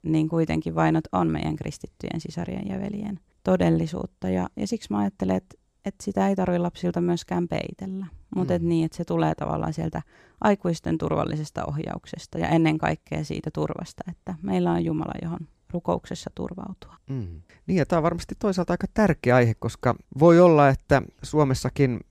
niin kuitenkin vainot on meidän kristittyjen sisarien ja veljen todellisuutta. Ja, ja siksi mä ajattelen, että että sitä ei tarvitse lapsilta myöskään peitellä. Mutta mm. niin, et se tulee tavallaan sieltä aikuisten turvallisesta ohjauksesta ja ennen kaikkea siitä turvasta, että meillä on Jumala, johon rukouksessa turvautua. Mm. Niin, tämä on varmasti toisaalta aika tärkeä aihe, koska voi olla, että Suomessakin